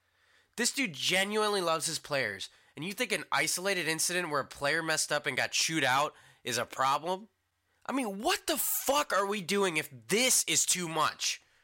This dude genuinely loves his players. And you think an isolated incident where a player messed up and got chewed out is a problem? I mean, what the fuck are we doing if this is too much